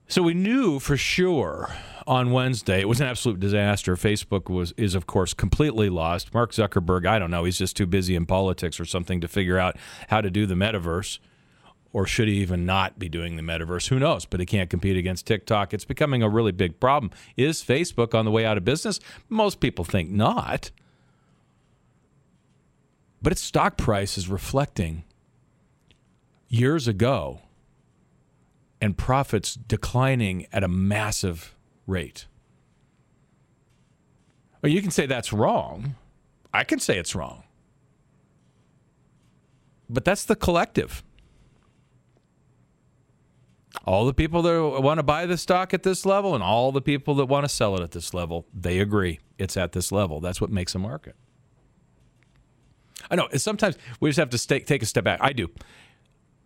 So we knew for sure on Wednesday it was an absolute disaster. Facebook was is, of course, completely lost. Mark Zuckerberg, I don't know, he's just too busy in politics or something to figure out how to do the metaverse. Or should he even not be doing the metaverse? Who knows? But he can't compete against TikTok. It's becoming a really big problem. Is Facebook on the way out of business? Most people think not. But its stock price is reflecting. Years ago, and profits declining at a massive rate. Well, you can say that's wrong. I can say it's wrong. But that's the collective. All the people that want to buy the stock at this level, and all the people that want to sell it at this level, they agree it's at this level. That's what makes a market. I know sometimes we just have to stay, take a step back. I do.